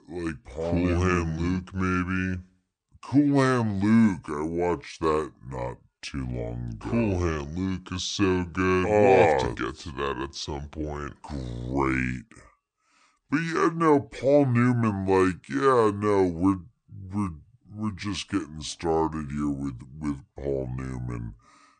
like paul cool newman. hand luke maybe cool hand luke i watched that not too long ago cool hand luke is so good oh, we'll have to get to that at some point great but yeah no paul newman like yeah no we're we're we're just getting started here with with paul newman